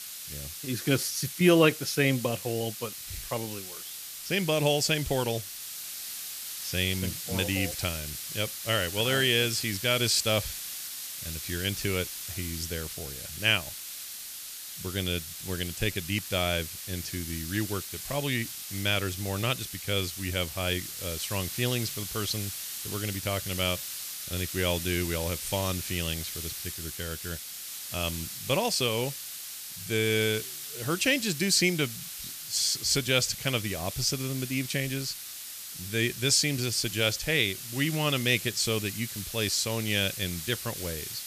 Yeah, he's gonna feel like the same butthole, but probably worse. same butthole, same portal, same, same medieval time. Yep. All right. Well, there he is. He's got his stuff, and if you're into it, he's there for you. Now, we're gonna we're gonna take a deep dive into the rework that probably matters more, not just because we have high uh, strong feelings for the person that we're going to be talking about. And I think we all do. We all have fond feelings for this particular character, um, but also the her changes do seem to s- suggest kind of the opposite of the Medivh changes. They, this seems to suggest, hey, we want to make it so that you can play Sonya in different ways.